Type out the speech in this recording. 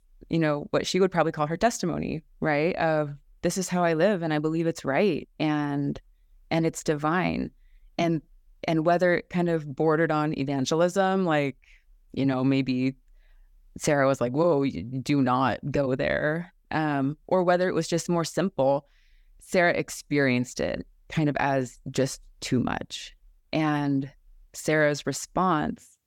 you know what she would probably call her testimony right of this is how i live and i believe it's right and and it's divine and and whether it kind of bordered on evangelism like you know maybe sarah was like whoa you do not go there um, or whether it was just more simple sarah experienced it kind of as just too much and sarah's response